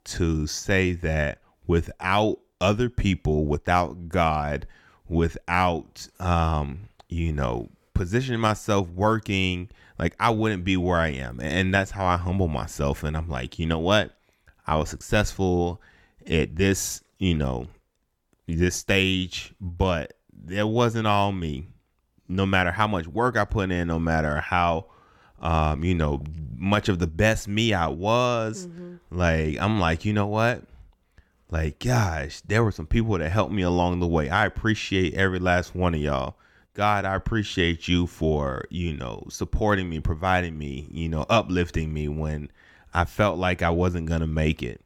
to say that without other people, without God, without um, you know, Positioning myself, working like I wouldn't be where I am, and that's how I humble myself. And I'm like, you know what? I was successful at this, you know, this stage, but there wasn't all me. No matter how much work I put in, no matter how, um, you know, much of the best me I was, mm-hmm. like I'm like, you know what? Like, gosh, there were some people that helped me along the way. I appreciate every last one of y'all. God, I appreciate you for you know supporting me, providing me, you know uplifting me when I felt like I wasn't gonna make it,